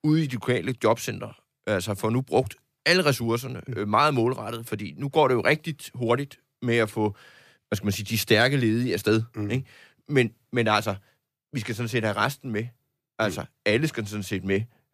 ude i de lokale jobcenter altså, får nu brugt alle ressourcerne mm. meget målrettet, fordi nu går det jo rigtig hurtigt med at få hvad skal man sige, de stærke ledige afsted. sted. Mm. Ikke? Men, men, altså, vi skal sådan set have resten med. Altså, mm. alle skal sådan set med